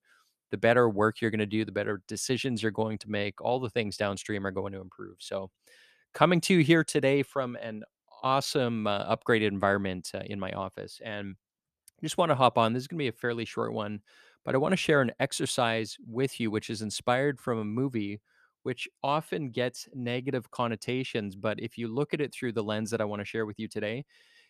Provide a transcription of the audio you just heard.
the better work you're going to do, the better decisions you're going to make. All the things downstream are going to improve. So, coming to you here today from an awesome uh, upgraded environment uh, in my office. And I just want to hop on. This is going to be a fairly short one. But I want to share an exercise with you which is inspired from a movie which often gets negative connotations but if you look at it through the lens that I want to share with you today